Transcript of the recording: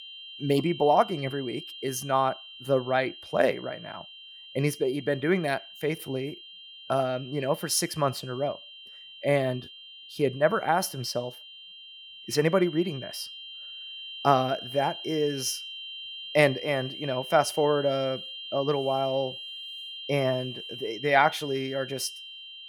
maybe blogging every week is not the right play right now and he's been, he'd been doing that faithfully um, you know for six months in a row and he had never asked himself is anybody reading this uh, that is and and you know fast forward a, a little while and they, they actually are just